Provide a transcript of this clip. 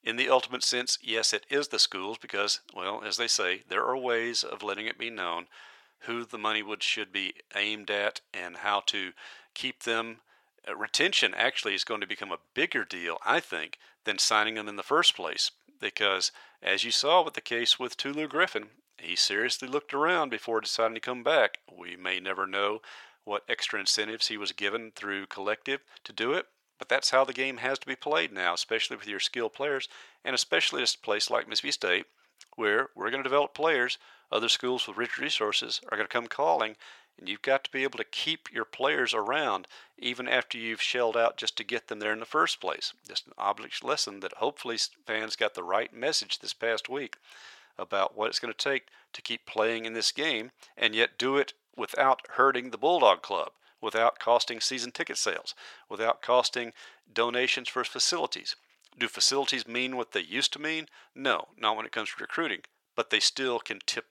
in the ultimate sense, yes, it is the schools because, well, as they say, there are ways of letting it be known who the money would should be aimed at and how to keep them. Uh, retention actually is going to become a bigger deal, I think, than signing them in the first place. Because, as you saw with the case with Tulu Griffin, he seriously looked around before deciding to come back. We may never know what extra incentives he was given through Collective to do it, but that's how the game has to be played now, especially with your skilled players and especially a place like Mississippi State, where we're going to develop players, other schools with rich resources are going to come calling. And you've got to be able to keep your players around even after you've shelled out just to get them there in the first place. Just an obvious lesson that hopefully fans got the right message this past week about what it's going to take to keep playing in this game and yet do it without hurting the Bulldog Club, without costing season ticket sales, without costing donations for facilities. Do facilities mean what they used to mean? No, not when it comes to recruiting, but they still can tip